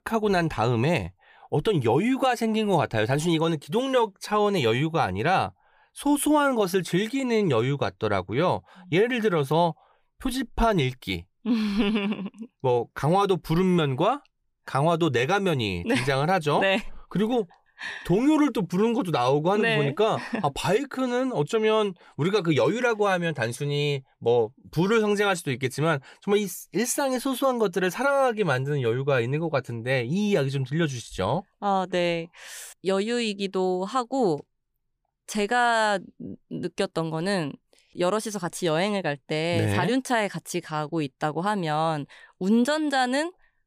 난 다음에 어떤 여유가 생긴 것 같아요. 단순히 이거는 기동력 차원의 여유가 아니라 소소한 것을 즐기는 여유 같더라고요. 예를 들어서 표지판 읽기, 뭐 강화도 부른 면과 강화도 내가 면이 네. 등장을 하죠. 네. 그리고 동요를 또 부는 것도 나오고 하는 네. 거 보니까 아, 바이크는 어쩌면 우리가 그 여유라고 하면 단순히 뭐 부를 상징할 수도 있겠지만 정말 일상의 소소한 것들을 사랑하게 만드는 여유가 있는 것 같은데 이 이야기 좀 들려주시죠. 아, 네, 여유이기도 하고. 제가 느꼈던 거는, 여럿이서 같이 여행을 갈 때, 네. 자륜차에 같이 가고 있다고 하면, 운전자는